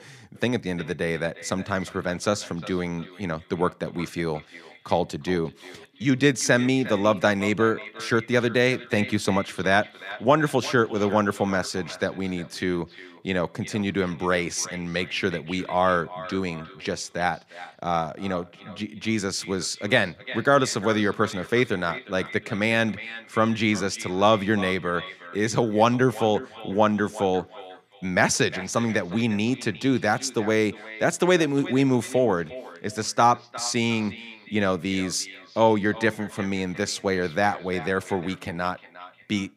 thing at the end of the day that sometimes prevents us from doing you know the work that we feel called to do you did send me the love thy neighbor shirt the other day thank you so much for that Wonderful shirt with a wonderful message that we need to, you know, continue to embrace and make sure that we are doing just that. Uh, you know, J- Jesus was again, regardless of whether you're a person of faith or not, like the command from Jesus to love your neighbor is a wonderful, wonderful message and something that we need to do. That's the way. That's the way that we move forward: is to stop seeing, you know, these oh you're different from me in this way or that way, therefore we cannot. Be